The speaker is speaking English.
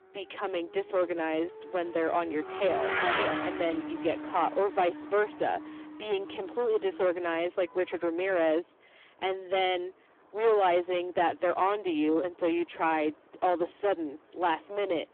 becoming disorganized when they're on your tail. Yeah. And then you get caught or vice versa, being completely disorganized like Richard Ramirez and then realizing that they're on to you. And so you tried all of a sudden, last minute,